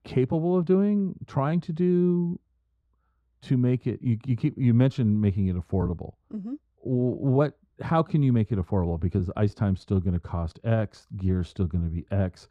capable of doing trying to do to make it, you, you keep you mentioned making it affordable. Mm-hmm. What, how can you make it affordable? Because ice time's still going to cost X, gear's still going to be X.